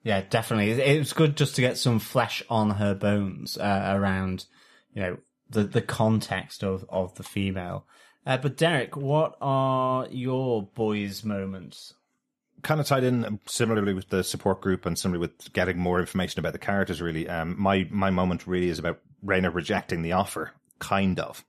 Yeah, definitely. It it's good just to get some flesh on her bones uh, around, you know, the the context of of the female. Uh, but Derek, what are your boys' moments? Kind of tied in similarly with the support group and similarly with getting more information about the characters really. Um my my moment really is about Rainer rejecting the offer, kind of.